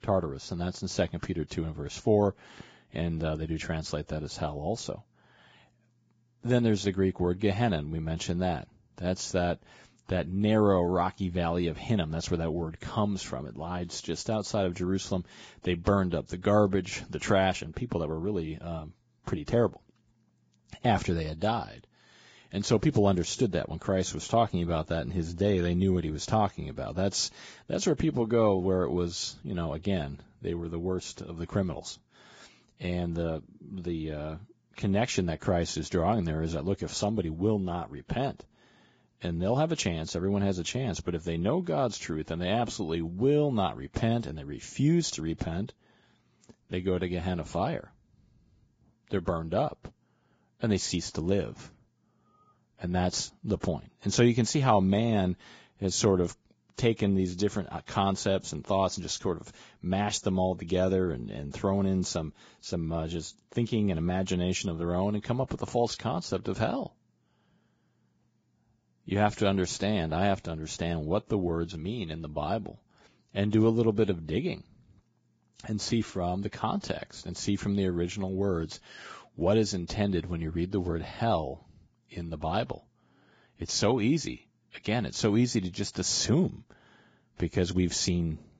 Tartarus, and that's in Second Peter two and verse four, and uh, they do translate that as hell also. Then there's the Greek word Gehenna. And we mentioned that. That's that. That narrow rocky valley of Hinnom, that's where that word comes from. It lies just outside of Jerusalem. They burned up the garbage, the trash, and people that were really uh, pretty terrible after they had died. And so people understood that when Christ was talking about that in his day, they knew what he was talking about. That's, that's where people go, where it was, you know, again, they were the worst of the criminals. And the, the uh, connection that Christ is drawing there is that, look, if somebody will not repent, and they'll have a chance, everyone has a chance. but if they know God's truth and they absolutely will not repent and they refuse to repent, they go to Gehenna fire. They're burned up and they cease to live. And that's the point. And so you can see how man has sort of taken these different uh, concepts and thoughts and just sort of mashed them all together and, and thrown in some some uh, just thinking and imagination of their own and come up with a false concept of hell you have to understand i have to understand what the words mean in the bible and do a little bit of digging and see from the context and see from the original words what is intended when you read the word hell in the bible it's so easy again it's so easy to just assume because we've seen